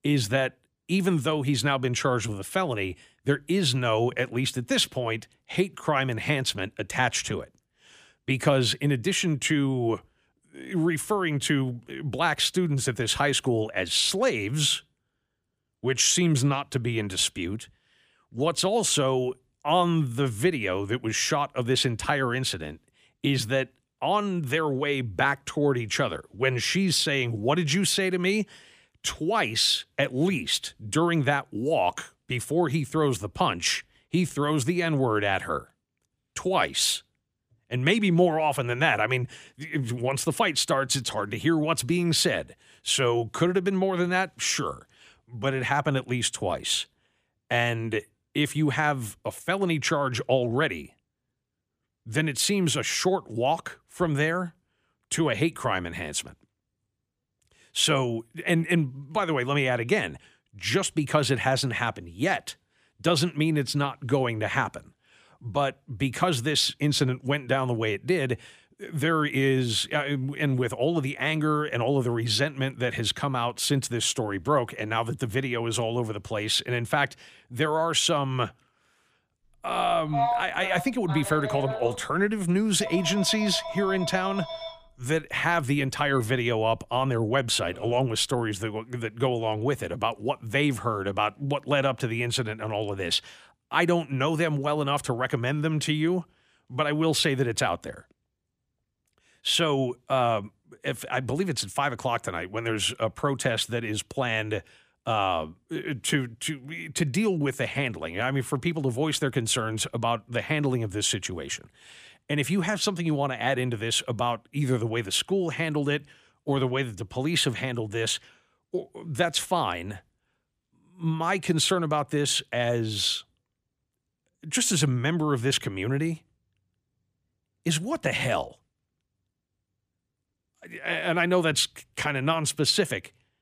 is that even though he's now been charged with a felony, there is no, at least at this point, hate crime enhancement attached to it. Because, in addition to referring to black students at this high school as slaves, which seems not to be in dispute, what's also on the video that was shot of this entire incident is that on their way back toward each other, when she's saying, What did you say to me? twice, at least during that walk, before he throws the punch, he throws the N word at her. Twice. And maybe more often than that. I mean, once the fight starts, it's hard to hear what's being said. So, could it have been more than that? Sure. But it happened at least twice. And if you have a felony charge already, then it seems a short walk from there to a hate crime enhancement. So, and, and by the way, let me add again just because it hasn't happened yet doesn't mean it's not going to happen. But because this incident went down the way it did, there is, uh, and with all of the anger and all of the resentment that has come out since this story broke, and now that the video is all over the place, and in fact, there are some, um, I, I think it would be fair to call them alternative news agencies here in town that have the entire video up on their website, along with stories that go, that go along with it about what they've heard about what led up to the incident and all of this. I don't know them well enough to recommend them to you, but I will say that it's out there. So, uh, if I believe it's at five o'clock tonight, when there's a protest that is planned uh, to to to deal with the handling—I mean, for people to voice their concerns about the handling of this situation—and if you have something you want to add into this about either the way the school handled it or the way that the police have handled this, that's fine. My concern about this as just as a member of this community is what the hell and i know that's kind of nonspecific